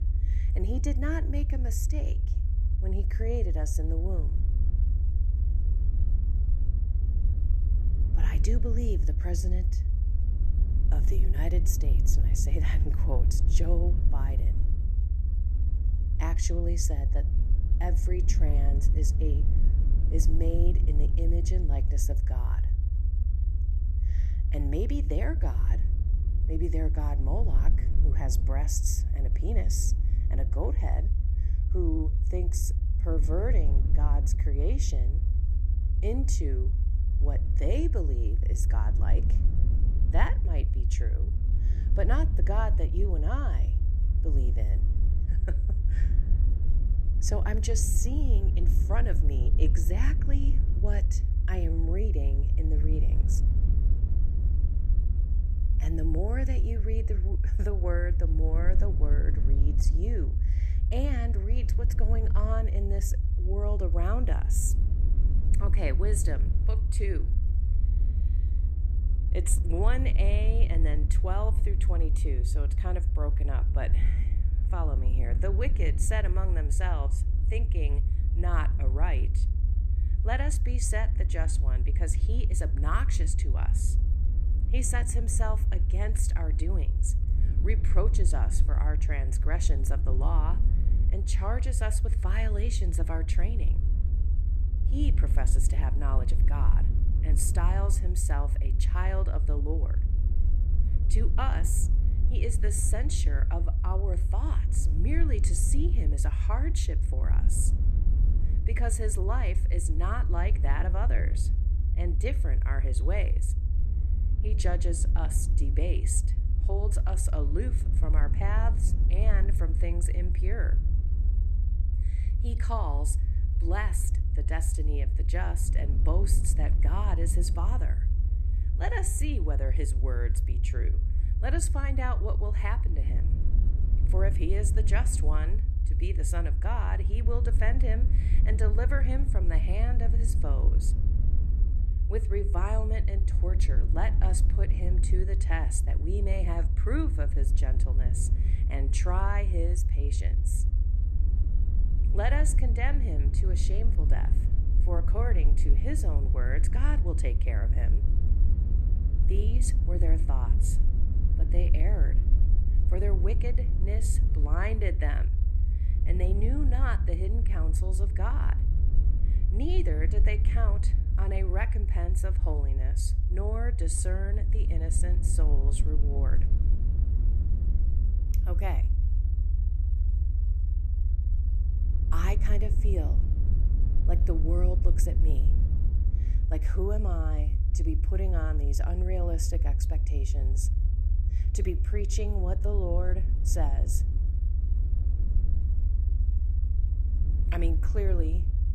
And He did not make a mistake when He created us in the womb. But I do believe the President of the United States, and I say that in quotes, Joe Biden, actually said that every trans is, a, is made in the image and likeness of God and maybe their god maybe their god moloch who has breasts and a penis and a goat head who thinks perverting god's creation into what they believe is godlike that might be true but not the god that you and i believe in so i'm just seeing in front of me exactly what i am reading in the readings and the more that you read the, the word, the more the word reads you and reads what's going on in this world around us. Okay, Wisdom, Book Two. It's 1a and then 12 through 22. So it's kind of broken up, but follow me here. The wicked said among themselves, thinking not aright, Let us beset the just one because he is obnoxious to us. He sets himself against our doings, reproaches us for our transgressions of the law, and charges us with violations of our training. He professes to have knowledge of God and styles himself a child of the Lord. To us, he is the censure of our thoughts. Merely to see him is a hardship for us. Because his life is not like that of others, and different are his ways. He judges us debased, holds us aloof from our paths and from things impure. He calls blessed the destiny of the just and boasts that God is his Father. Let us see whether his words be true. Let us find out what will happen to him. For if he is the just one, to be the Son of God, he will defend him and deliver him from the hand of his foes. With revilement and torture, let us put him to the test, that we may have proof of his gentleness and try his patience. Let us condemn him to a shameful death, for according to his own words, God will take care of him. These were their thoughts, but they erred, for their wickedness blinded them, and they knew not the hidden counsels of God. Neither did they count on a recompense of holiness, nor discern the innocent soul's reward. Okay. I kind of feel like the world looks at me like, who am I to be putting on these unrealistic expectations, to be preaching what the Lord says? I mean, clearly.